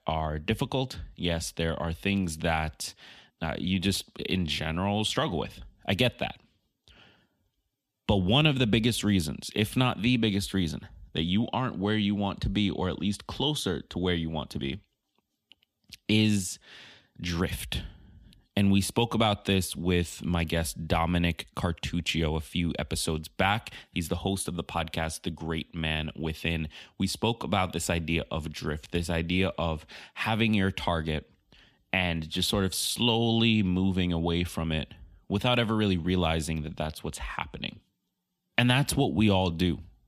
are difficult. Yes, there are things that uh, you just in general struggle with. I get that. But one of the biggest reasons, if not the biggest reason, that you aren't where you want to be or at least closer to where you want to be is drift. And we spoke about this with my guest, Dominic Cartuccio, a few episodes back. He's the host of the podcast, The Great Man Within. We spoke about this idea of drift, this idea of having your target and just sort of slowly moving away from it without ever really realizing that that's what's happening. And that's what we all do